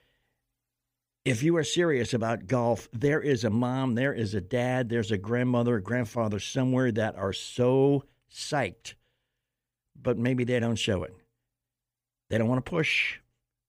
if you are serious about golf, there is a mom, there is a dad, there's a grandmother, a grandfather somewhere that are so psyched, but maybe they don't show it. They don't want to push,